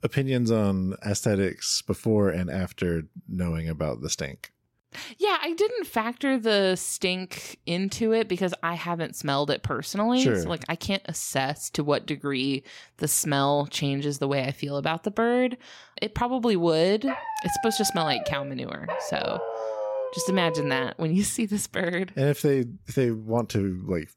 opinions on aesthetics before and after knowing about the stink. Yeah, I didn't factor the stink into it because I haven't smelled it personally. Sure. So like I can't assess to what degree the smell changes the way I feel about the bird. It probably would. It's supposed to smell like cow manure. So just imagine that when you see this bird. And if they if they want to like